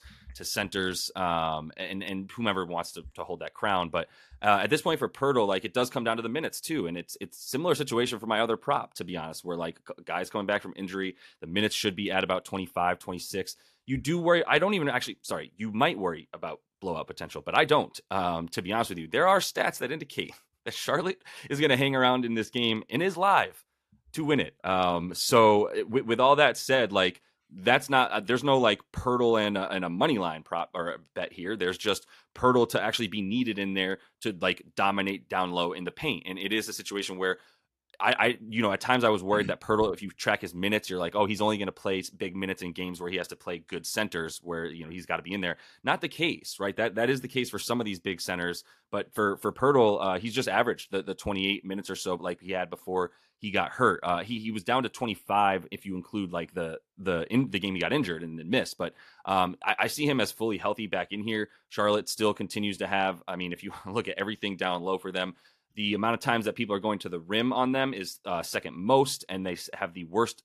to centers. Um and, and whomever wants to, to hold that crown. But uh, at this point for Perdle, like it does come down to the minutes too. And it's it's similar situation for my other prop, to be honest, where like guys coming back from injury, the minutes should be at about 25, 26. You do worry, I don't even actually sorry, you might worry about blowout potential, but I don't. Um, to be honest with you, there are stats that indicate that Charlotte is gonna hang around in this game and is live to win it um so with, with all that said like that's not a, there's no like purdle and a money line prop or a bet here there's just purdle to actually be needed in there to like dominate down low in the paint and it is a situation where I, I you know at times i was worried that Pertle, if you track his minutes you're like oh he's only going to play big minutes in games where he has to play good centers where you know he's got to be in there not the case right that that is the case for some of these big centers but for for Pirtle, uh, he's just averaged the, the 28 minutes or so like he had before he got hurt uh, he, he was down to 25 if you include like the the in, the game he got injured and then missed but um, I, I see him as fully healthy back in here charlotte still continues to have i mean if you look at everything down low for them the amount of times that people are going to the rim on them is uh, second most, and they have the worst